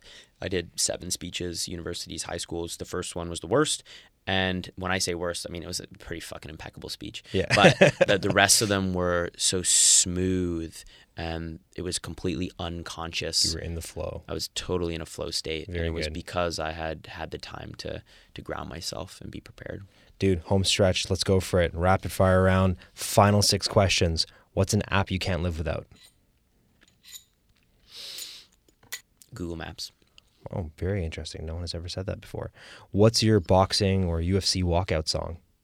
I did seven speeches, universities, high schools. The first one was the worst and when i say worst i mean it was a pretty fucking impeccable speech yeah. but the, the rest of them were so smooth and it was completely unconscious you were in the flow i was totally in a flow state Very and it good. was because i had had the time to to ground myself and be prepared dude home stretch let's go for it rapid fire around. final six questions what's an app you can't live without google maps Oh, very interesting. No one has ever said that before. What's your boxing or UFC walkout song?